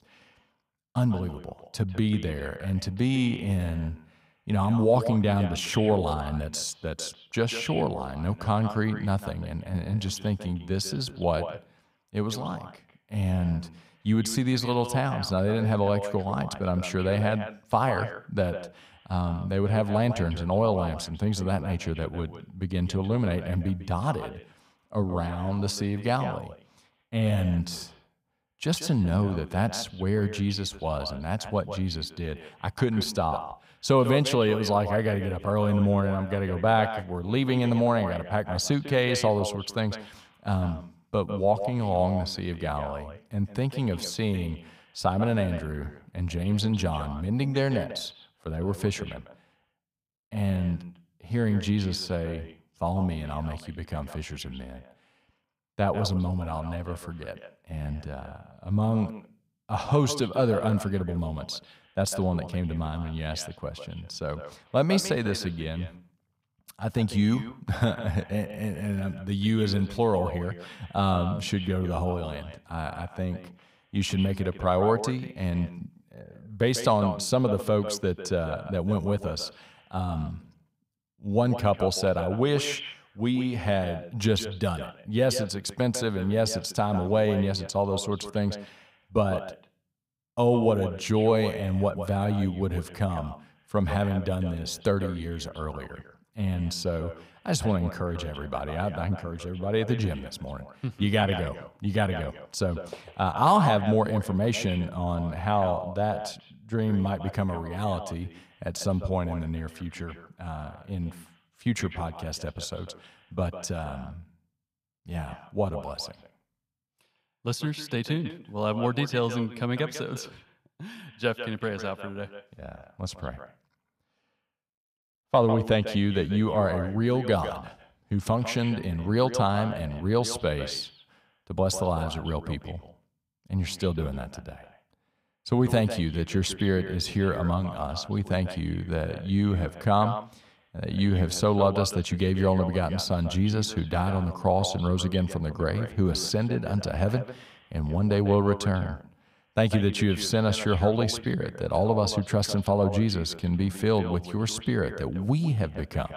unbelievable to be there and to be in you know i'm walking down to shoreline that's, that's just shoreline no concrete nothing and, and, and just thinking this is what it was like and you would see these little towns now they didn't have electrical lights but i'm sure they had fire that um, they would have lanterns and oil lamps and things of that nature that would begin to illuminate and be dotted around the sea of galilee and just to know that that's where jesus was and that's what jesus did i couldn't stop so eventually, it was like I got to get up early in the morning. I'm got to go back. We're leaving in the morning. I got to pack my suitcase, all those sorts of things. Um, but walking along the Sea of Galilee and thinking of seeing Simon and Andrew and James and John mending their nets, for they were fishermen, and hearing Jesus say, "Follow me, and I'll make you become fishers of men," that was a moment I'll never forget. And uh, among. A host of other unforgettable moments. That's the one that came to mind when you asked the question. So let me say this again: I think you, and, and, and the "you" is in plural here, um, should go to the Holy Land. I, I think you should make it a priority. And based on some of the folks that uh, that went with us, um, one couple said, "I wish we had just done it." Yes, it's expensive, and yes, it's time away, and yes, it's all those sorts of things, but Oh, what a joy and what value would have come from having done this 30 years earlier. And so I just want to encourage everybody. I, I encourage everybody at the gym this morning. Mm-hmm. You got to go. You got to go. So uh, I'll have more information on how that dream might become a reality at some point in the near future uh, in f- future podcast episodes. But um, yeah, what a blessing. Listeners, stay tuned. We'll have more details in coming episodes. Jeff, can you pray us out for today? Yeah, let's pray. Father, we thank you that you are a real God who functioned in real time and real space to bless the lives of real people. And you're still doing that today. So we thank you that your spirit is here among us. We thank you that you have come that you have so loved us that you gave your only begotten son Jesus who died on the cross and rose again from the grave who ascended unto heaven and one day will return thank you that you have sent us your holy spirit that all of us who trust and follow Jesus can be filled with your spirit that we have